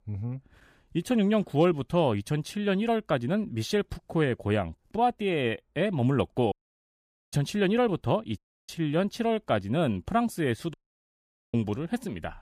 음흠. 2006년 9월부터 2007년 1월까지는 미셸푸코의 고향 뽀아띠에 머물렀고 2007년 1월부터 2007년 7월까지는 프랑스의 수도 공부를 했습니다.